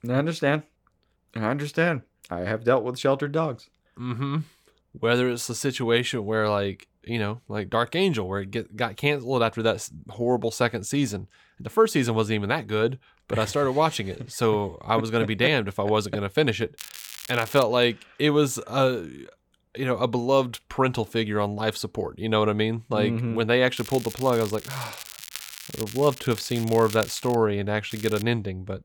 I understand I understand I have dealt with sheltered dogs mm-hmm whether it's the situation where like you know like dark angel where it get, got canceled after that horrible second season the first season wasn't even that good but i started watching it so i was going to be damned if i wasn't going to finish it and i felt like it was a you know a beloved parental figure on life support you know what i mean like mm-hmm. when they actually pulled the plug i was like oh, i would have loved to have seen more of that story and actually get an ending but